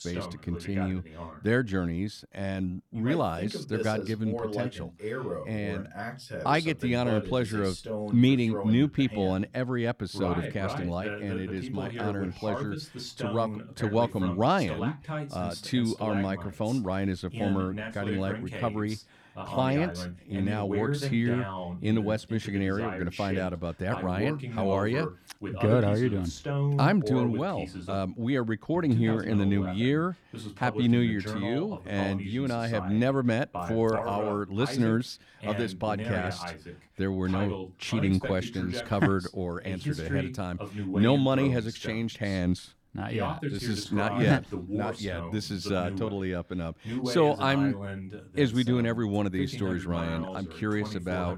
to continue their journeys and realize their God given potential. And I get the honor and pleasure of Meeting new people on every episode of Casting Light, and it is my honor and pleasure to, rec- to welcome Ryan uh, to our microphone. Ryan is a former Guiding Light Recovery client, he now works here in the West Michigan area. We're going to find out about that. Ryan, how are you? Good, how are you doing? I'm doing well. Um, we are recording here in the new year. Happy New Year to you, and you and I have never met for our listeners of this podcast. There were no Cheating questions covered or answered ahead of time. No money has exchanged hands. Not yet. This is not yet. not yet. This is uh, totally up and up. So, I'm, as we do in every one of these stories, Ryan, I'm curious about